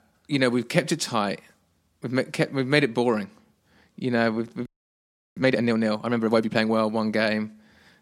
you know, we've kept it tight. We've, m- kept, we've made it boring. You know, we've, we've made it a nil-nil. I remember Obi playing well one game.